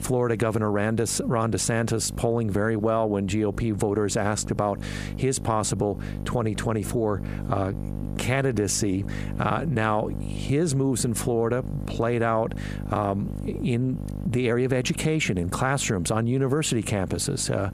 Florida Governor Randis Ron DeSantis polling very well when GOP voters asked about his possible 2024 uh, candidacy. Uh, now his moves in Florida played out um, in. The area of education in classrooms on university campuses. Uh,